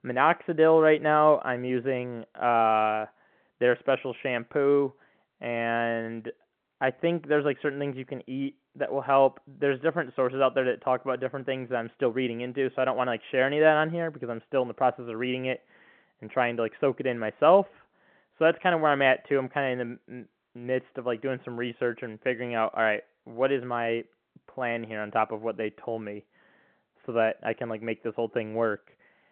Minoxidil right now. I'm using uh their special shampoo and I think there's like certain things you can eat that will help. There's different sources out there that talk about different things. I'm still reading into so I don't want to like share any of that on here because I'm still in the process of reading it and trying to like soak it in myself. So that's kind of where I'm at too. I'm kind of in the m- midst of like doing some research and figuring out, all right, what is my plan here on top of what they told me so that I can like make this whole thing work.